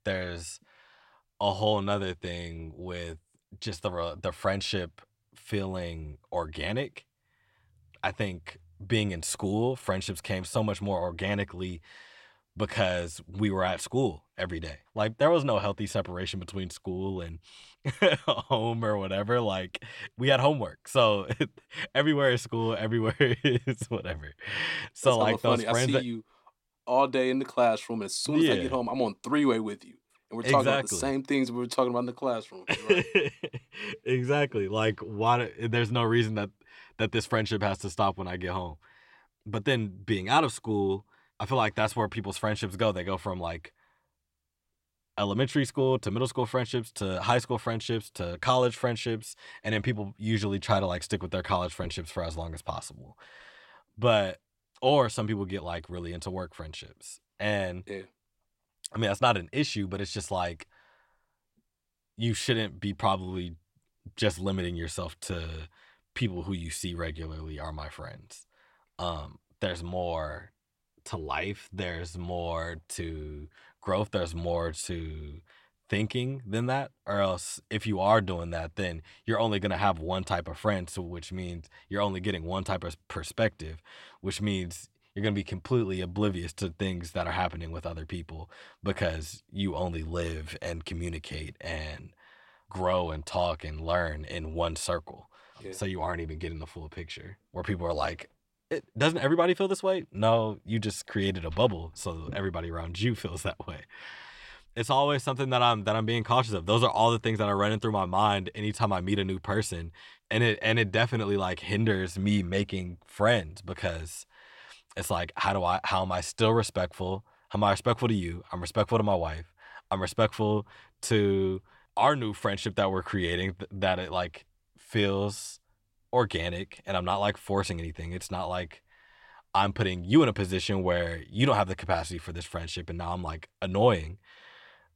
there's a whole nother thing with just the, the friendship feeling organic. I think being in school, friendships came so much more organically because we were at school every day like there was no healthy separation between school and home or whatever like we had homework so everywhere is school everywhere is whatever so like those funny. friends I see that... you all day in the classroom as soon as yeah. i get home i'm on three-way with you and we're talking exactly. about the same things we were talking about in the classroom right? exactly like why do, there's no reason that that this friendship has to stop when i get home but then being out of school i feel like that's where people's friendships go they go from like elementary school to middle school friendships to high school friendships to college friendships and then people usually try to like stick with their college friendships for as long as possible but or some people get like really into work friendships and yeah. i mean that's not an issue but it's just like you shouldn't be probably just limiting yourself to people who you see regularly are my friends um there's more to life there's more to growth there's more to thinking than that or else if you are doing that then you're only going to have one type of friend so which means you're only getting one type of perspective which means you're going to be completely oblivious to things that are happening with other people because you only live and communicate and grow and talk and learn in one circle yeah. so you aren't even getting the full picture where people are like doesn't everybody feel this way no you just created a bubble so everybody around you feels that way it's always something that i'm that i'm being cautious of those are all the things that are running through my mind anytime i meet a new person and it and it definitely like hinders me making friends because it's like how do i how am i still respectful am i respectful to you i'm respectful to my wife i'm respectful to our new friendship that we're creating th- that it like feels Organic, and I'm not like forcing anything. It's not like I'm putting you in a position where you don't have the capacity for this friendship, and now I'm like annoying.